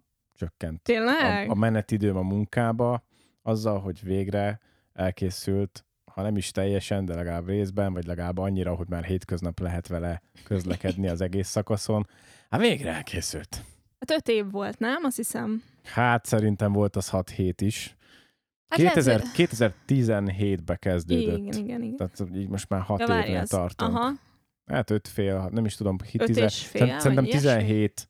csökkent. Tényleg? A, a menetidőm a munkába, azzal, hogy végre elkészült, ha nem is teljesen, de legalább részben, vagy legalább annyira, hogy már hétköznap lehet vele közlekedni az egész szakaszon. Hát végre elkészült. A hát, 5 év volt, nem, azt hiszem. Hát szerintem volt az 6 hét is. 2017-be kezdődött. Igen, igen, igen, Tehát így most már hat ja, év tartunk. Ez. Aha. Hát öt fél, nem is tudom, hit tize... Szer- van, szerintem 17 tizenhét...